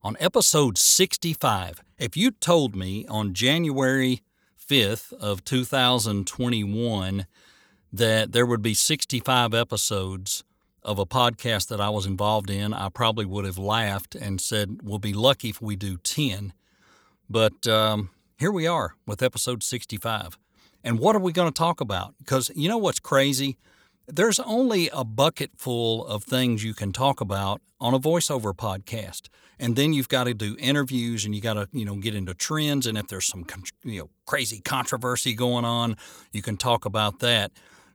on episode 65. If you told me on January 5th of 2021 that there would be 65 episodes of a podcast that I was involved in, I probably would have laughed and said, "We'll be lucky if we do 10." But um, here we are with episode 65, and what are we going to talk about? Because you know what's crazy. There's only a bucket full of things you can talk about on a voiceover podcast, and then you've got to do interviews, and you got to you know get into trends, and if there's some you know crazy controversy going on, you can talk about that.